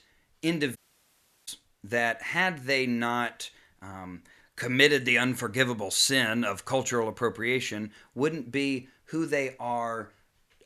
individuals that, had they not um, committed the unforgivable sin of cultural appropriation, wouldn't be who they are